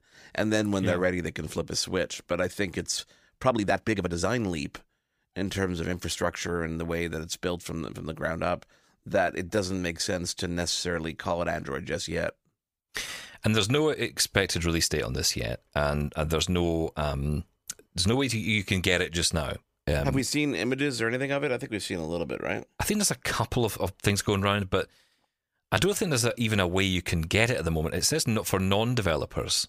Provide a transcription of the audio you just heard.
and then when yeah. they're ready they can flip a switch but i think it's probably that big of a design leap in terms of infrastructure and the way that it's built from the, from the ground up that it doesn't make sense to necessarily call it android just yet and there's no expected release date on this yet and, and there's no um, there's no way to, you can get it just now um, have we seen images or anything of it i think we've seen a little bit right i think there's a couple of, of things going around but i don't think there's a, even a way you can get it at the moment it says not for non-developers